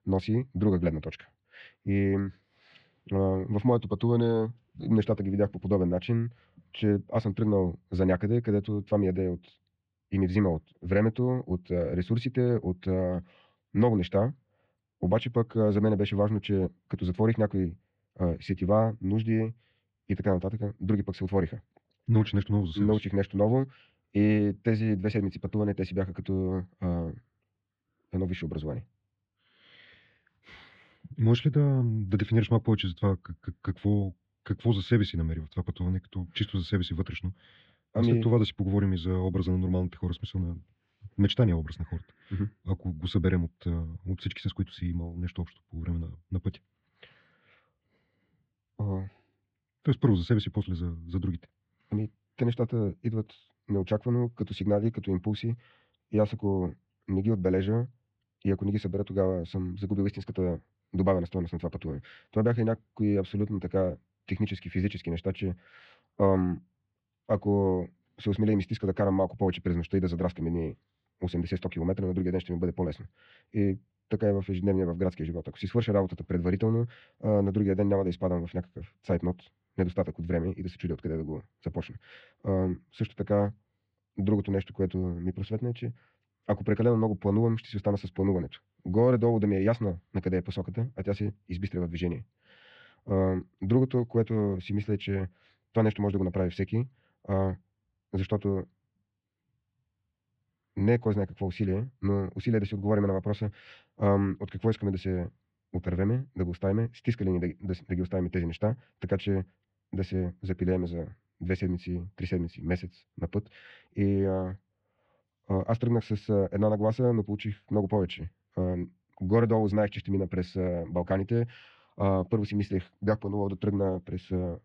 носи друга гледна точка. И а, в моето пътуване нещата ги видях по подобен начин. Че аз съм тръгнал за някъде, където това ми еде от. и ми взима от времето, от ресурсите, от много неща. Обаче пък за мен беше важно, че като затворих някои сетива, нужди и така нататък, други пък се отвориха. Научи нещо ново за себе си. Научих нещо ново. И тези две седмици пътуване, те си бяха като а, едно висше образование. Може ли да, да дефинираш малко повече за това как, какво, какво за себе си намери в това пътуване, като чисто за себе си вътрешно, а ами... след това да си поговорим и за образа на нормалните хора, в смисъл на мечтания образ на хората. М-ху. Ако го съберем от, от всички, с които си имал нещо общо по време на, на пътя. А... Тоест, първо за себе си, после за, за другите. Ами, те нещата идват неочаквано, като сигнали, като импулси. И аз, ако не ги отбележа и ако не ги събера, тогава съм загубил истинската добавена стоеност на това пътуване. Това бяха и някои абсолютно така технически, физически неща, че ако се осмиля и ми стиска да карам малко повече през нощта и да задраскаме едни 80-100 км, на другия ден ще ми бъде по-лесно. И така е в ежедневния, в градския живот. Ако си свърша работата предварително, а на другия ден няма да изпадам в някакъв сайт-нот. Недостатък от време и да се чудя откъде да го започне. А, също така, другото нещо, което ми просветна, е, че ако прекалено много планувам, ще си остана с плануването. Горе-долу, да ми е ясна, на къде е посоката, а тя се избистрява движение. А, другото, което си мисля е, че това нещо може да го направи всеки, а, защото. Не, кой знае какво усилие, но усилие е да си отговориме на въпроса: а, от какво искаме да се отървеме, да го оставим. Стискали ни да, да, да ги оставим тези неща, така че да се запилееме за две седмици, три седмици, месец на път. И, а, а, аз тръгнах с а, една нагласа, но получих много повече. Горе-долу знаех, че ще мина през а, Балканите. А, първо си мислех, бях планувал да тръгна през